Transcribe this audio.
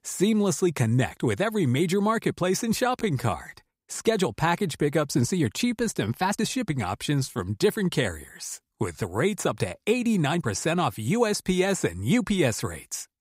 Seamlessly connect with every major marketplace and shopping cart. Schedule package pickups and see your cheapest and fastest shipping options from different carriers with rates up to 89% off USPS and UPS rates.